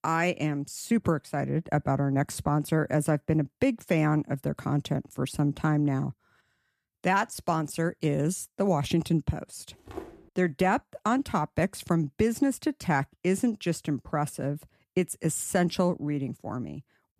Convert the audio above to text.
i am super excited about our next sponsor as i've been a big fan of their content for some time now that sponsor is the washington post their depth on topics from business to tech isn't just impressive, it's essential reading for me.